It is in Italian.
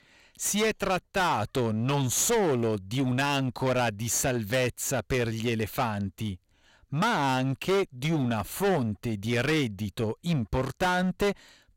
Si è trattato non solo di un'ancora di salvezza per gli elefanti, ma anche di una fonte di reddito importante